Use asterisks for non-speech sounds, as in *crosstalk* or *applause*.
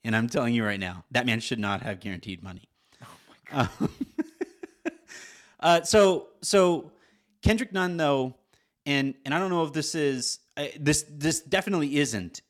And I'm telling you right now, that man should not have guaranteed money. Oh my God. Uh, *laughs* uh, so, so, Kendrick Nunn, though, and, and I don't know if this is, uh, this, this definitely isn't